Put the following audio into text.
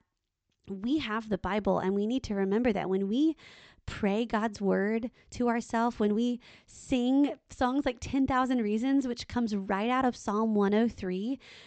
We have the Bible, and we need to remember that when we pray God's word to ourselves, when we sing songs like 10,000 Reasons, which comes right out of Psalm 103,